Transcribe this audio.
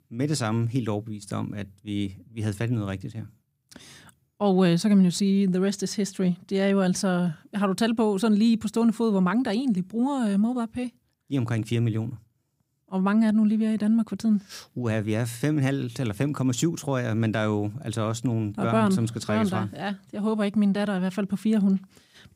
med det samme helt overbeviste om, at vi, vi havde fat i noget rigtigt her. Og øh, så kan man jo sige, the rest is history. Det er jo altså, har du tal på sådan lige på stående fod, hvor mange der egentlig bruger øh, MobilePay? Lige omkring 4 millioner. Og hvor mange er det nu lige, vi er i danmark tiden? Ja, vi er 5,5 eller 5,7, tror jeg. Men der er jo altså også nogle og børn, børn, som skal børn trække der. fra. Ja, jeg håber ikke, min datter, i hvert fald på fire, hun